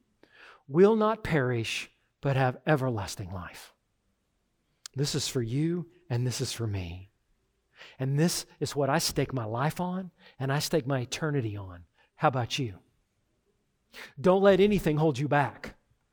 will not perish but have everlasting life. This is for you, and this is for me. And this is what I stake my life on, and I stake my eternity on. How about you? Don't let anything hold you back.